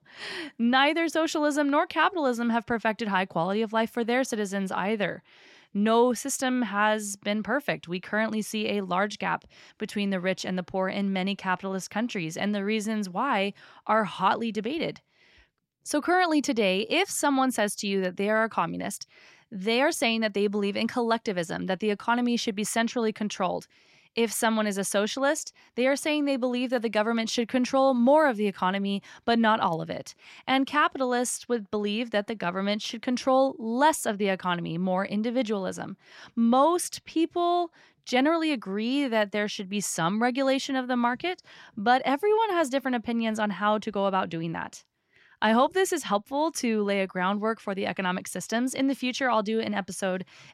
Neither socialism nor capitalism have perfected high quality of life for their citizens either. No system has been perfect. We currently see a large gap between the rich and the poor in many capitalist countries, and the reasons why are hotly debated. So, currently today, if someone says to you that they are a communist, they are saying that they believe in collectivism, that the economy should be centrally controlled. If someone is a socialist, they are saying they believe that the government should control more of the economy, but not all of it. And capitalists would believe that the government should control less of the economy, more individualism. Most people generally agree that there should be some regulation of the market, but everyone has different opinions on how to go about doing that. I hope this is helpful to lay a groundwork for the economic systems. In the future, I'll do an episode